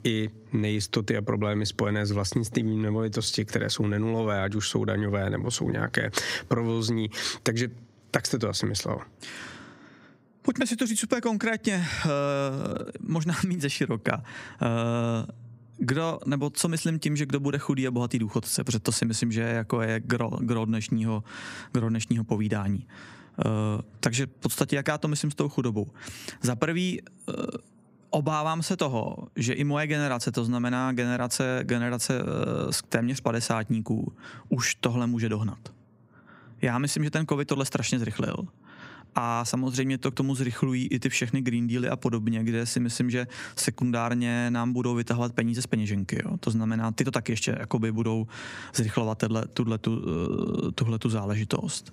i nejistoty a problémy spojené s vlastnictvím nemovitosti, které jsou nenulové, ať už jsou daňové, nebo jsou nějaké provozní. Takže tak jste to asi myslel. Pojďme si to říct úplně konkrétně, eee, možná mít ze široka. Eee kdo, nebo co myslím tím, že kdo bude chudý a bohatý důchodce, protože to si myslím, že jako je gro, gro, dnešního, gro dnešního, povídání. Uh, takže v podstatě jaká to myslím s tou chudobou. Za prvý uh, obávám se toho, že i moje generace, to znamená generace, generace uh, téměř padesátníků, už tohle může dohnat. Já myslím, že ten covid tohle strašně zrychlil. A samozřejmě to k tomu zrychlují i ty všechny Green Dealy a podobně, kde si myslím, že sekundárně nám budou vytahovat peníze z peněženky. Jo. To znamená, ty to taky ještě budou zrychlovat téhle, tuto, uh, tuhle tu záležitost.